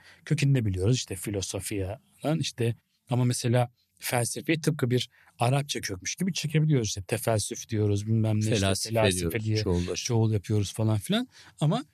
kökünü de biliyoruz işte filosofiyadan işte ama mesela felsefe tıpkı bir Arapça kökmüş gibi çekebiliyoruz. İşte tefelsüf diyoruz bilmem ne Felasif, işte, felasif diye çoğul yapıyoruz falan filan. Ama